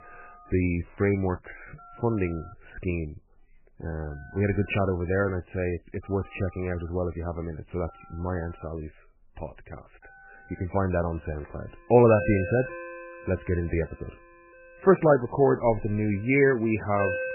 the Frameworks funding scheme. Um, we had a good chat over there, and I'd say it's, it's worth checking out as well if you have a minute. So that's My Aunt Sally's podcast. You can find that on SoundCloud. All of that being said, let's get into the episode. First live record of the new year. We have